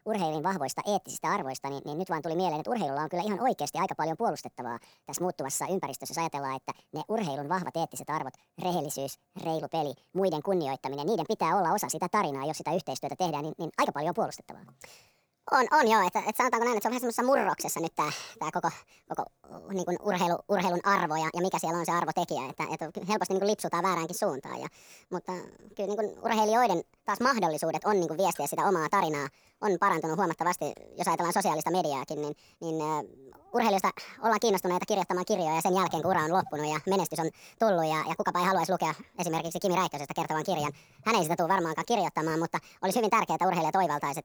urheilin vahvoista eettisistä arvoista, niin, niin nyt vaan tuli mieleen, että urheilulla on kyllä ihan oikeasti aika paljon puolustettavaa tässä muuttuvassa ympäristössä. ajatellaan, että ne urheilun vahvat eettiset arvot, rehellisyys, reilu peli, muiden kunnioittaminen, niiden pitää olla osa sitä tarinaa, jos sitä yhteistyötä tehdään, niin, niin aika paljon on puolustettavaa. On, on joo, että et sanotaanko näin, että se on vähän semmoisessa murroksessa nyt tämä tää koko koko niin urheilu, urheilun arvo ja, ja mikä siellä on se arvotekijä, että et helposti niin lipsutaan vääräänkin suuntaan. Ja, mutta kyllä niin urheilijoiden taas mahdollisuudet on niin viestiä sitä omaa tarinaa, on parantunut huomattavasti, jos ajatellaan sosiaalista mediaakin, niin, niin Urheilijoista ollaan kiinnostuneita kirjoittamaan kirjoja sen jälkeen, kun ura on loppunut ja menestys on tullut ja, ja kukapa ei haluaisi lukea esimerkiksi Kimi Räikkösestä kertovan kirjan. Hän ei sitä tule varmaankaan kirjoittamaan, mutta olisi hyvin tärkeää, että urheilija toivaltaisi,